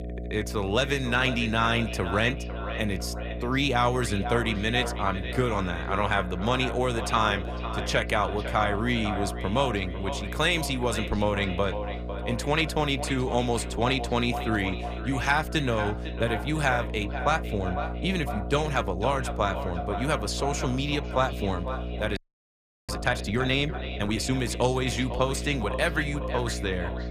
It's eleven ninety nine to rent, and it's three hours and thirty minutes. I'm good on that. I don't have the money or the time to check out what Kyrie was promoting, which he claims he wasn't promoting. But in 2022, almost 2023, you have to know that if you have a platform, even if you don't have a large platform, but you have a social media platform that is attached to your name and we assume it's always you posting whatever you post there